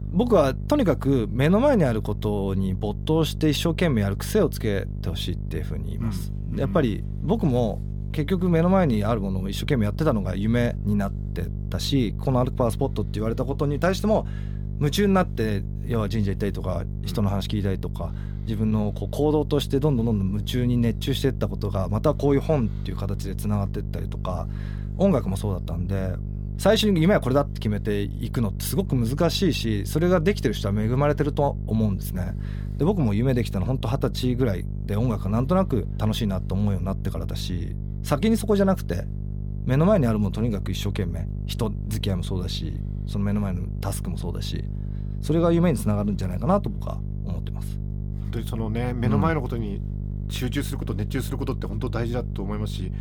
僕はとにかく目の前ににあることに没頭して一生懸命やる癖をつけてほしいっていいう,うに言います、うん、やっぱり僕も結局目の前にあるものを一生懸命やってたのが夢になってたしこの「アルパースポット」って言われたことに対しても夢中になって要は神社行ったりとか人の話聞いたりとか、うん、自分のこう行動としてどんどんどんどん夢中に熱中していったことがまたこういう本っていう形でつながっていったりとか音楽もそうだったんで。最初に夢はこれだって決めていくのってすごく難しいしそれができてる人は恵まれてると思うんですね。で僕も夢できたのは本当と二十歳ぐらいで音楽がなんとなく楽しいなと思うようになってからだし先にそこじゃなくて目の前にあるものとにかく一生懸命人付き合いもそうだしその目の前のタスクもそうだしそれが夢につながるんじゃないかなと僕は思ってます。本本当にそその、ね、目の前ののののの目前こここことととと集中中、うん、中すすするる熱って本当大事だと思いますし